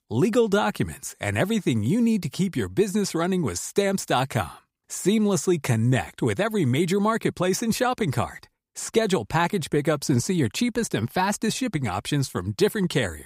legal documents, and everything you need to keep your business running with Stamps.com. Seamlessly connect with every major marketplace and shopping cart. Schedule package pickups and see your cheapest and fastest shipping options from different